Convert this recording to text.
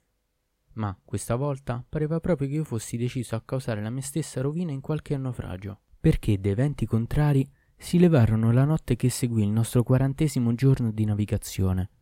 Ma questa volta pareva proprio che io fossi deciso a causare la mia stessa rovina in qualche naufragio, perché dei venti contrari. Si levarono la notte che seguì il nostro quarantesimo giorno di navigazione.